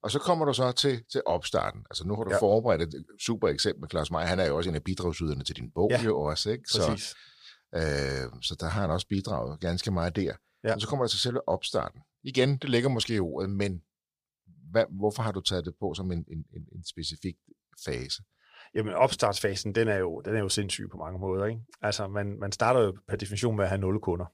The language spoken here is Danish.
Og så kommer du så til, til opstarten. Altså, nu har du ja. forberedt et super eksempel, Claus Meyer. Han er jo også en af bidragsyderne til din bog, jo ja. også. Ikke? Så, øh, så der har han også bidraget ganske meget der. Og ja. så kommer du til selve opstarten. Igen, det ligger måske i ordet, men. Hvorfor har du taget det på som en, en, en, en specifik fase? Jamen opstartsfasen, den, den er jo sindssyg på mange måder. Ikke? Altså man, man starter jo per definition med at have nul kunder.